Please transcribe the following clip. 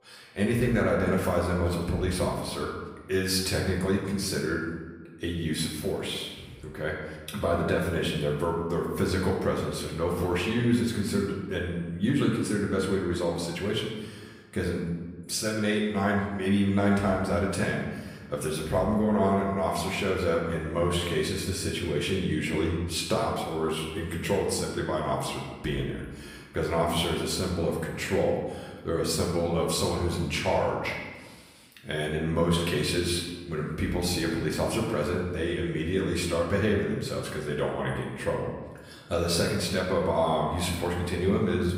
anything that identifies them as a police officer is technically considered a use of force, okay? By the definition, their verbal their physical presence, there's no force used, it's considered and usually considered the best way to resolve a situation. Because in seven, eight, nine, maybe even nine times out of ten, if there's a problem going on and an officer shows up, in most cases the situation usually stops or is in control simply by an officer being there. Because an officer is a symbol of control; they're a symbol of someone who's in charge. And in most cases, when people see a police officer present, they immediately start behaving themselves because they don't want to get in trouble. Uh, the second step of uh, use of force continuum is